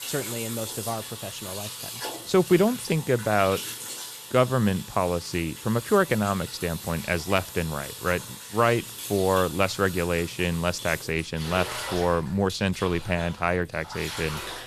certainly in most of our professional lifetimes so if we don't think about Government policy from a pure economic standpoint as left and right, right? Right for less regulation, less taxation, left for more centrally panned, higher taxation,